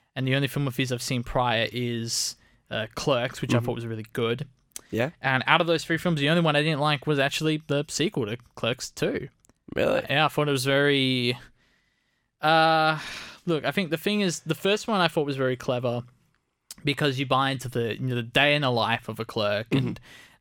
And the only film of his I've seen prior is uh, Clerks, which mm-hmm. I thought was really good. Yeah. And out of those three films, the only one I didn't like was actually the sequel to Clerks 2. Really? Yeah, I thought it was very. Uh, look, I think the thing is the first one I thought was very clever, because you buy into the you know, the day in the life of a clerk mm-hmm. and